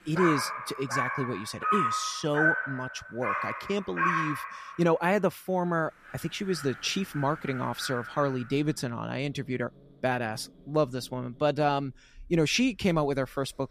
it is exactly what you said it is so much work i can't believe you know i had the former i think she was the chief marketing officer of harley davidson on i interviewed her badass love this woman but um you know she came out with her first